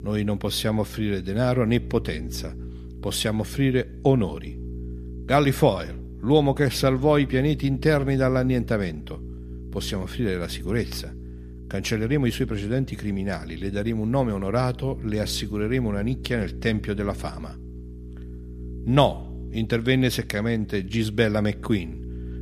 noi non possiamo offrire denaro né potenza, possiamo offrire onori. Gallifoyle, l'uomo che salvò i pianeti interni dall'annientamento, possiamo offrire la sicurezza. Cancelleremo i suoi precedenti criminali, le daremo un nome onorato, le assicureremo una nicchia nel Tempio della Fama. No! intervenne seccamente Gisbella McQueen.